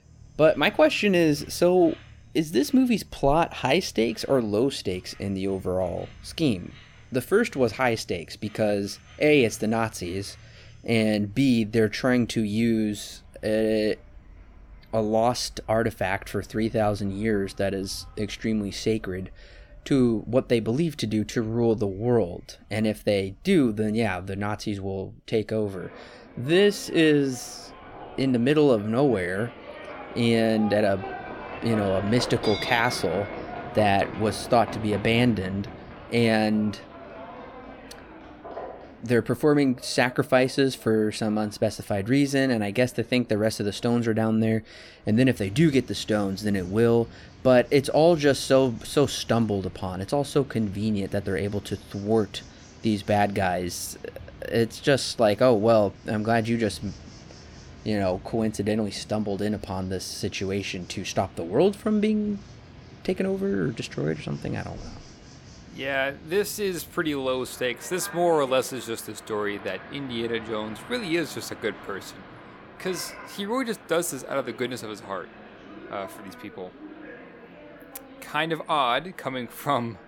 but my question is so is this movie's plot high stakes or low stakes in the overall scheme? The first was high stakes because A, it's the Nazis, and B, they're trying to use a, a lost artifact for 3,000 years that is extremely sacred to what they believe to do to rule the world. And if they do, then yeah, the Nazis will take over. This is in the middle of nowhere and at a you know a mystical castle that was thought to be abandoned and they're performing sacrifices for some unspecified reason and i guess they think the rest of the stones are down there and then if they do get the stones then it will but it's all just so so stumbled upon it's all so convenient that they're able to thwart these bad guys it's just like oh well i'm glad you just you know, coincidentally stumbled in upon this situation to stop the world from being taken over or destroyed or something. I don't know. Yeah, this is pretty low stakes. This more or less is just a story that Indiana Jones really is just a good person because he really just does this out of the goodness of his heart uh, for these people. Kind of odd coming from.